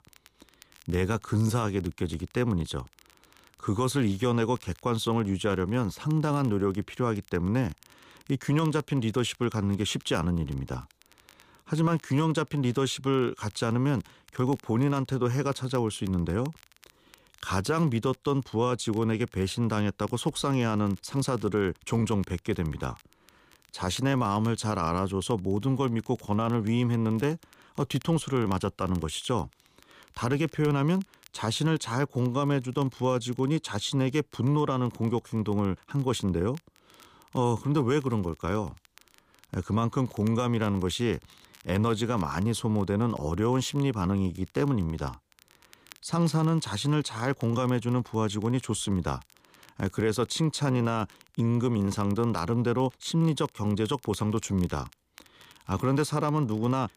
내가 근사하게 느껴지기 때문이죠. 그것을 이겨내고 객관성을 유지하려면 상당한 노력이 필요하기 때문에 이 균형 잡힌 리더십을 갖는 게 쉽지 않은 일입니다. 하지만 균형 잡힌 리더십을 갖지 않으면 결국 본인한테도 해가 찾아올 수 있는데요. 가장 믿었던 부하 직원에게 배신당했다고 속상해하는 상사들을 종종 뵙게 됩니다. 자신의 마음을 잘 알아줘서 모든 걸 믿고 권한을 위임했는데 어, 뒤통수를 맞았다는 것이죠. 다르게 표현하면 자신을 잘 공감해주던 부하 직원이 자신에게 분노라는 공격 행동을 한 것인데요. 그런데 어, 왜 그런 걸까요? 그만큼 공감이라는 것이 에너지가 많이 소모되는 어려운 심리 반응이기 때문입니다. 상사는 자신을 잘 공감해주는 부하 직원이 좋습니다. 그래서 칭찬이나 임금 인상 등 나름대로 심리적, 경제적 보상도 줍니다. 그런데 사람은 누구나